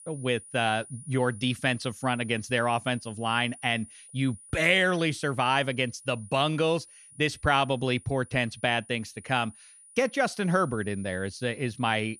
with uh, your defensive front against their offensive line and you barely survive against the bungles this probably portends bad things to come Get Justin Herbert in there is is my